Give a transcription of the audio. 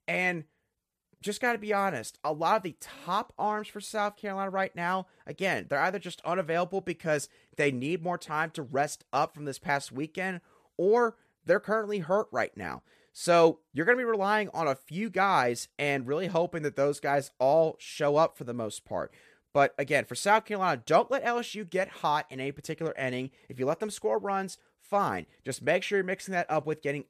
And just got to be honest, a lot of the top arms for South Carolina right now, again, they're either just unavailable because they need more time to rest up from this past weekend or they're currently hurt right now. So you're going to be relying on a few guys and really hoping that those guys all show up for the most part. But again, for South Carolina, don't let LSU get hot in any particular inning. If you let them score runs, fine. Just make sure you're mixing that up with getting